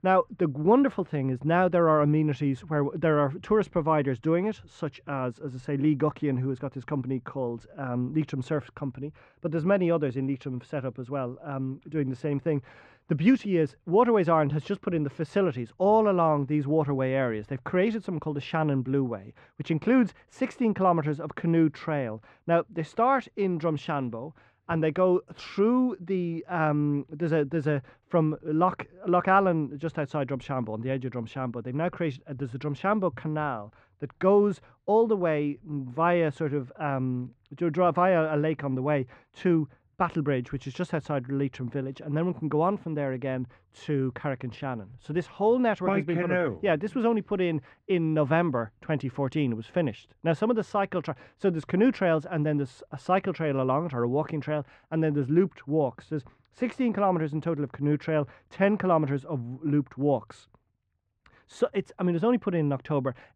Now the wonderful thing is now there are amenities where there are tourist providers doing it, such as as I say Lee Guckian who has got this company called um, Leitrim Surf Company. But there's many others in Leitrim set up as well um, doing the same thing. The beauty is Waterways Ireland has just put in the facilities all along these waterway areas. They've created something called the Shannon Blue Way, which includes 16 kilometres of canoe trail. Now they start in Drumshambo and they go through the um, there's a there's a from Loch Loch Allen just outside Drumshambo, on the edge of Drumshambo, They've now created there's a Drumshambo Canal that goes all the way via sort of um, via a lake on the way to. Battle Bridge, which is just outside Leitrim village, and then we can go on from there again to Carrick and Shannon. So this whole network is been canoe. Put up, yeah. This was only put in in November 2014. It was finished. Now some of the cycle trail. So there's canoe trails and then there's a cycle trail along it or a walking trail and then there's looped walks. There's 16 kilometres in total of canoe trail, 10 kilometres of looped walks so it's i mean it was only put in in october